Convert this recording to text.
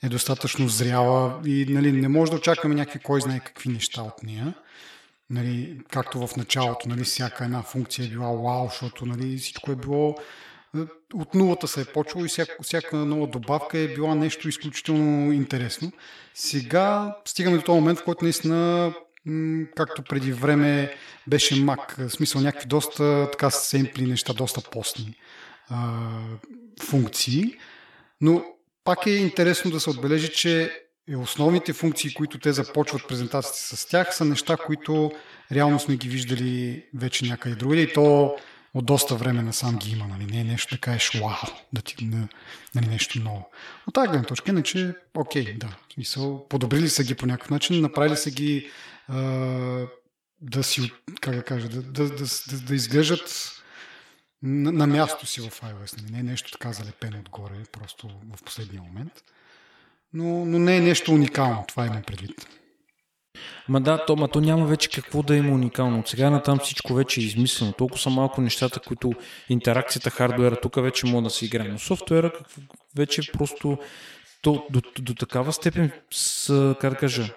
е достатъчно зряла и нали, не може да очакваме някакви кой знае какви неща от нея. Нали, както в началото, нали, всяка една функция е била вау, защото нали, всичко е било от нулата се е почвало и всяка, всяка нова добавка е била нещо изключително интересно. Сега стигаме до този момент, в който наистина както преди време беше Мак, В смисъл някакви доста така семпли неща, доста постни е, функции. Но пак е интересно да се отбележи, че основните функции, които те започват презентацията с тях, са неща, които реално сме ги виждали вече някъде другаде. И то от доста време на сам ги има. Нали? Не е нещо да кажеш вау, да ти на, нали, нещо ново. От тази гледна точка, иначе, окей, okay, да. В смисъл, подобрили са ги по някакъв начин, направили са ги э, да си, как кажу, да кажа, да, да, да, да, да, изглеждат на, на, място си в iOS. Нали? Не е нещо така залепено отгоре, просто в последния момент. Но, но не е нещо уникално, това имам предвид. Ама да, то, ама то, няма вече какво да има е уникално. От сега на там всичко вече е измислено. Толкова са малко нещата, които интеракцията, хардуера, тук вече може да се играе. Но софтуера какво, вече просто то, до, до, до, такава степен са, как да кажа,